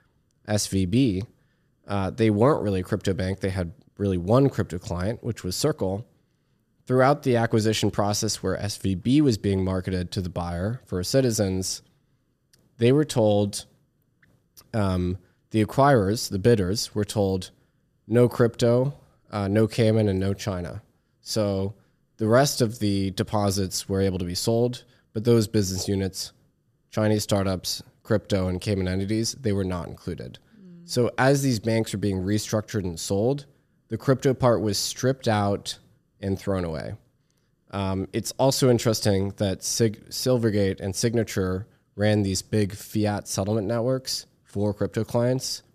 SVB, uh, they weren't really a crypto bank. They had really one crypto client, which was Circle. Throughout the acquisition process where SVB was being marketed to the buyer for citizens, they were told um, the acquirers, the bidders, were told no crypto, uh, no Cayman, and no China. So the rest of the deposits were able to be sold, but those business units, Chinese startups, crypto, and Cayman entities, they were not included. Mm. So, as these banks are being restructured and sold, the crypto part was stripped out and thrown away. Um, it's also interesting that Sig- Silvergate and Signature ran these big fiat settlement networks for crypto clients,